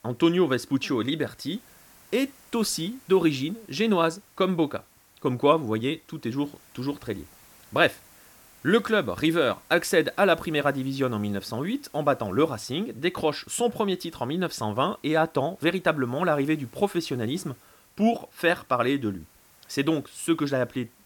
Antonio Vespuccio Liberti est aussi d'origine génoise comme Boca. Comme quoi, vous voyez, tout est toujours, toujours très lié. Bref, le club River accède à la Primera Division en 1908 en battant le Racing, décroche son premier titre en 1920 et attend véritablement l'arrivée du professionnalisme pour faire parler de lui. C'est donc ce que j'ai appelé